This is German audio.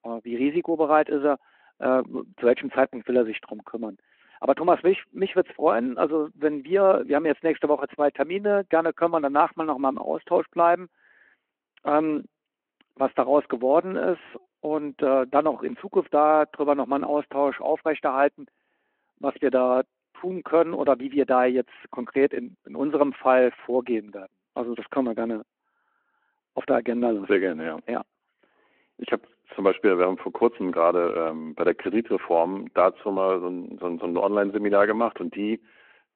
wie risikobereit ist er, äh, zu welchem Zeitpunkt will er sich darum kümmern. Aber Thomas, mich, mich würde es freuen. Also, wenn wir, wir haben jetzt nächste Woche zwei Termine, gerne können wir danach mal nochmal im Austausch bleiben, ähm, was daraus geworden ist und äh, dann auch in Zukunft darüber nochmal einen Austausch aufrechterhalten, was wir da tun können oder wie wir da jetzt konkret in, in unserem Fall vorgehen werden. Also, das können wir gerne auf der Agenda los. sehr gerne ja, ja. ich habe zum Beispiel wir haben vor kurzem gerade ähm, bei der Kreditreform dazu mal so ein, so ein, so ein Online-Seminar gemacht und die